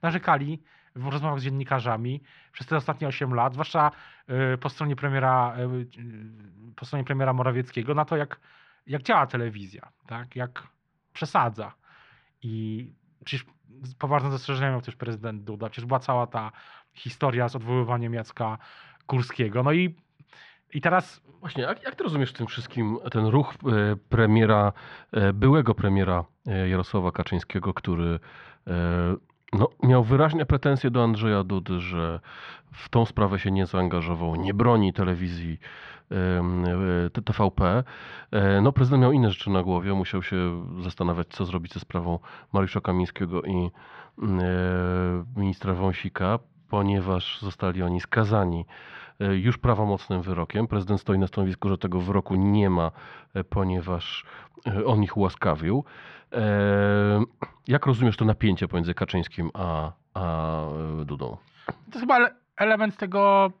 narzekali w rozmowach z dziennikarzami przez te ostatnie 8 lat, zwłaszcza yy, po stronie premiera, yy, po stronie premiera Morawieckiego, na to, jak, jak działa telewizja, tak? Jak przesadza. I Przecież z poważnym zastrzeżeniem miał też prezydent Duda. Przecież była cała ta historia z odwoływaniem Jacka Kurskiego. No i, i teraz... Właśnie, jak, jak ty rozumiesz w tym wszystkim ten ruch y, premiera, y, byłego premiera Jarosława Kaczyńskiego, który... Y, no, miał wyraźne pretensje do Andrzeja Dudy, że w tą sprawę się nie zaangażował, nie broni telewizji TVP. No prezydent miał inne rzeczy na głowie. Musiał się zastanawiać, co zrobić ze sprawą Mariusza Kamińskiego i ministra Wąsika ponieważ zostali oni skazani już prawomocnym wyrokiem. Prezydent stoi na stanowisku, że tego wyroku nie ma, ponieważ on ich łaskawił. Jak rozumiesz to napięcie pomiędzy Kaczyńskim a, a Dudą? To jest chyba element tego